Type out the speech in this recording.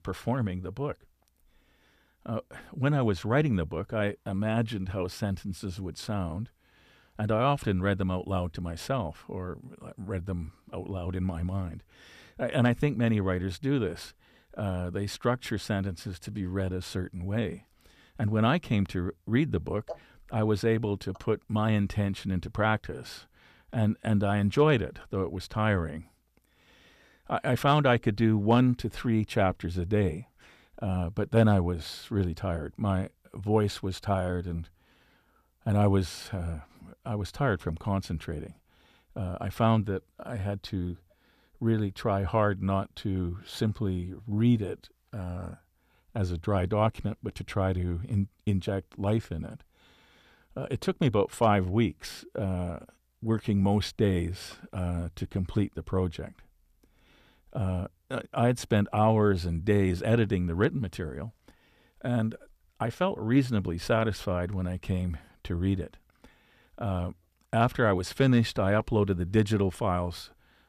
performing the book. Uh, when I was writing the book, I imagined how sentences would sound, and I often read them out loud to myself or read them out loud in my mind. And I think many writers do this. Uh, they structure sentences to be read a certain way, and when I came to r- read the book, I was able to put my intention into practice and, and I enjoyed it, though it was tiring I-, I found I could do one to three chapters a day, uh, but then I was really tired. My voice was tired and and i was uh, I was tired from concentrating. Uh, I found that I had to Really try hard not to simply read it uh, as a dry document, but to try to in- inject life in it. Uh, it took me about five weeks, uh, working most days, uh, to complete the project. Uh, I had spent hours and days editing the written material, and I felt reasonably satisfied when I came to read it. Uh, after I was finished, I uploaded the digital files